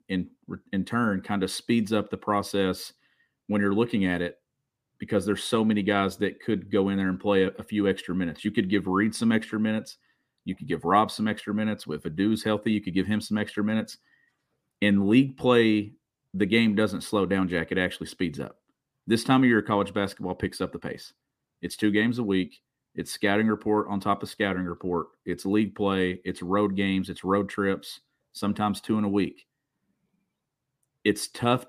in, in turn kind of speeds up the process when you're looking at it, because there's so many guys that could go in there and play a, a few extra minutes. You could give Reed some extra minutes. You could give Rob some extra minutes. If a healthy, you could give him some extra minutes. In league play, the game doesn't slow down, Jack. It actually speeds up. This time of year, college basketball picks up the pace, it's two games a week. It's scouting report on top of scouting report. It's league play. It's road games. It's road trips. Sometimes two in a week. It's tough